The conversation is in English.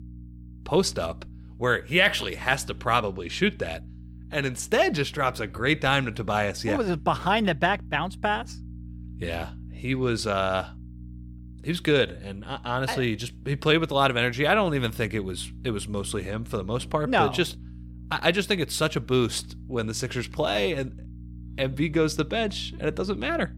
post up where he actually has to probably shoot that and instead just drops a great dime to tobias yeah what was a behind the back bounce pass yeah he was uh he was good, and uh, honestly, I, he just he played with a lot of energy. I don't even think it was it was mostly him for the most part. No, but it just I, I just think it's such a boost when the Sixers play and and B goes to the bench, and it doesn't matter.